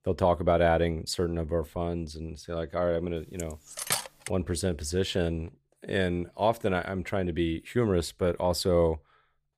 they'll talk about adding certain of our funds and say like all right i'm going to you know 1% position and often i am trying to be humorous but also